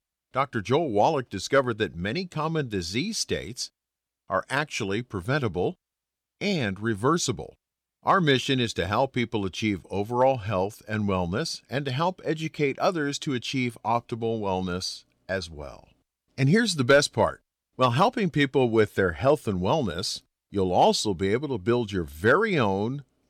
Dr. Joel Wallach discovered that many common disease states, are actually preventable and reversible. Our mission is to help people achieve overall health and wellness and to help educate others to achieve optimal wellness as well. And here's the best part while helping people with their health and wellness, you'll also be able to build your very own